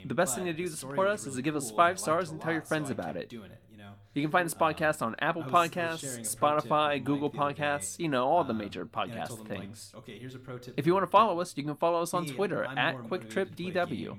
the best thing to do to support us is to give us five stars and tell your friends about it you can find this podcast on apple podcasts spotify google podcasts you know all the major podcast things if you want to follow us you can follow us on twitter at quicktripdw